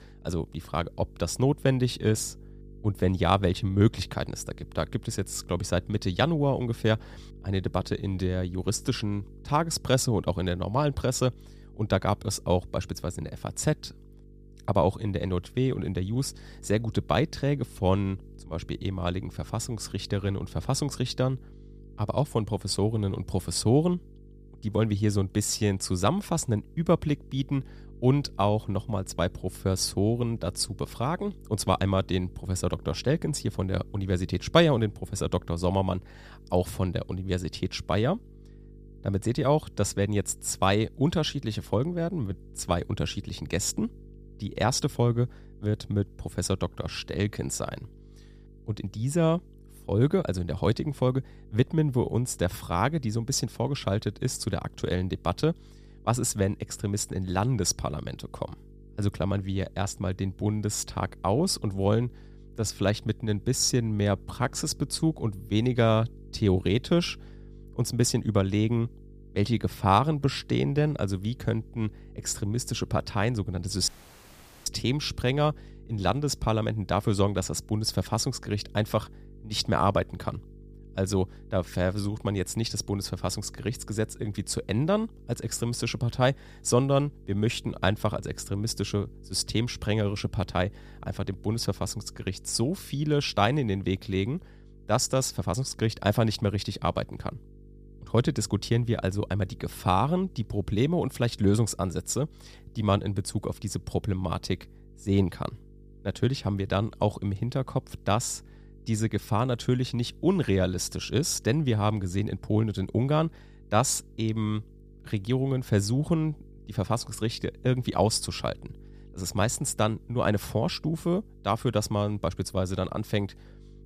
Also die Frage, ob das notwendig ist und wenn ja, welche Möglichkeiten es da gibt. Da gibt es jetzt, glaube ich, seit Mitte Januar ungefähr eine Debatte in der juristischen Tagespresse und auch in der normalen Presse. Und da gab es auch beispielsweise in der FAZ aber auch in der NOTW und in der U.S. sehr gute Beiträge von zum Beispiel ehemaligen Verfassungsrichterinnen und Verfassungsrichtern, aber auch von Professorinnen und Professoren. Die wollen wir hier so ein bisschen zusammenfassenden Überblick bieten und auch nochmal zwei Professoren dazu befragen. Und zwar einmal den Professor Dr. Stelkens hier von der Universität Speyer und den Professor Dr. Sommermann auch von der Universität Speyer. Damit seht ihr auch, das werden jetzt zwei unterschiedliche Folgen werden mit zwei unterschiedlichen Gästen. Die erste Folge wird mit Professor Dr. Stelkens sein. Und in dieser Folge, also in der heutigen Folge, widmen wir uns der Frage, die so ein bisschen vorgeschaltet ist zu der aktuellen Debatte. Was ist, wenn Extremisten in Landesparlamente kommen? Also klammern wir erstmal den Bundestag aus und wollen das vielleicht mit ein bisschen mehr Praxisbezug und weniger theoretisch uns ein bisschen überlegen. Welche Gefahren bestehen denn? Also, wie könnten extremistische Parteien, sogenannte Systemsprenger, in Landesparlamenten dafür sorgen, dass das Bundesverfassungsgericht einfach nicht mehr arbeiten kann? Also, da versucht man jetzt nicht, das Bundesverfassungsgerichtsgesetz irgendwie zu ändern, als extremistische Partei, sondern wir möchten einfach als extremistische, systemsprengerische Partei einfach dem Bundesverfassungsgericht so viele Steine in den Weg legen, dass das Verfassungsgericht einfach nicht mehr richtig arbeiten kann. Heute diskutieren wir also einmal die Gefahren, die Probleme und vielleicht Lösungsansätze, die man in Bezug auf diese Problematik sehen kann. Natürlich haben wir dann auch im Hinterkopf, dass diese Gefahr natürlich nicht unrealistisch ist, denn wir haben gesehen in Polen und in Ungarn, dass eben Regierungen versuchen, die Verfassungsrichter irgendwie auszuschalten. Das ist meistens dann nur eine Vorstufe dafür, dass man beispielsweise dann anfängt